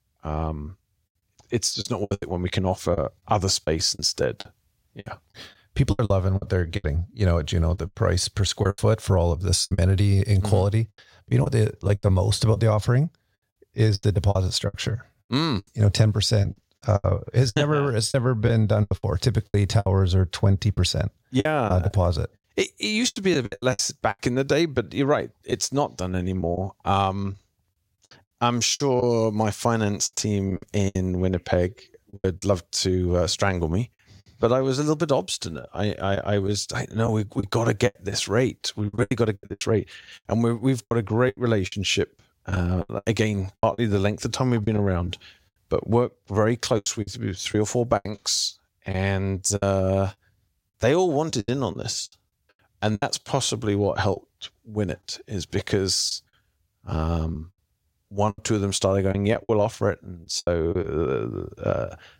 it's just not worth it when we can offer other space instead yeah people are loving what they're getting you know you know the price per square foot for all of this amenity and quality mm. you know what they like the most about the offering is the deposit structure mm. you know 10% uh it's never it's never been done before typically towers are 20% yeah uh, deposit it, it used to be a bit less back in the day but you're right it's not done anymore um I'm sure my finance team in Winnipeg would love to uh, strangle me, but I was a little bit obstinate. I, I, I was, like, no, we we got to get this rate. We really got to get this rate, and we've we've got a great relationship. Uh, again, partly the length of time we've been around, but work very close with, with three or four banks, and uh, they all wanted in on this, and that's possibly what helped win it. Is because, um. One or two of them started going, yeah, we'll offer it. And so uh,